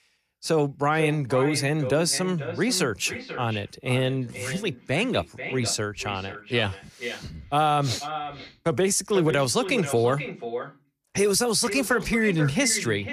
So Brian goes and does some research on it and really bang up research on it. Yeah. Um, but basically, what I was looking for it was I was looking for a period in history